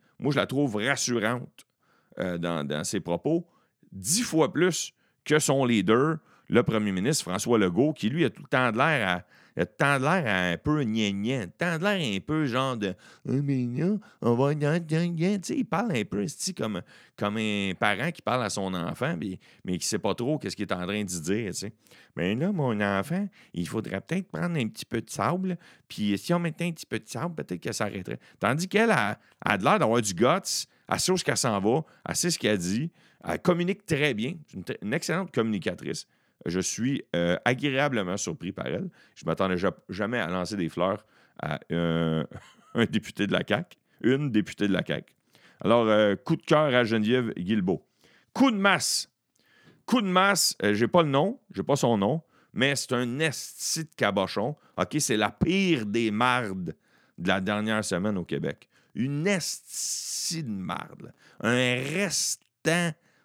Moi, je la trouve rassurante euh, dans, dans ses propos, dix fois plus que son leader le premier ministre François Legault, qui lui, a tout le temps de l'air, à, a de l'air à un peu gna gna, tant de l'air un peu genre de oh, sais, Il parle un peu comme, comme un parent qui parle à son enfant, mais, mais qui ne sait pas trop ce qu'il est en train de dire. T'sais. Mais là, mon enfant, il faudrait peut-être prendre un petit peu de sable, puis si on mettait un petit peu de sable, peut-être qu'elle s'arrêterait. Tandis qu'elle elle, elle, elle a de l'air d'avoir du guts. à sa où qu'elle s'en va, à sait ce qu'elle dit. Elle communique très bien. C'est une excellente communicatrice. Je suis euh, agréablement surpris par elle. Je m'attendais j- jamais à lancer des fleurs à un, un député de la CAC. Une députée de la CAC. Alors, euh, coup de cœur à Geneviève Guilbeau. Coup de masse. Coup de masse, euh, je n'ai pas le nom, je n'ai pas son nom, mais c'est un esti de cabochon. OK, C'est la pire des mardes de la dernière semaine au Québec. Une estide de marde. Un restant